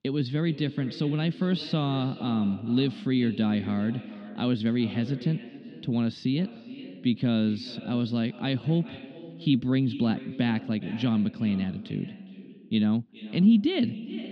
it was very different. So when I first saw um "Live Free or Die Hard," I was very hesitant to want to see it because I was like, "I hope he brings black back like John McClane attitude," you know. And he did.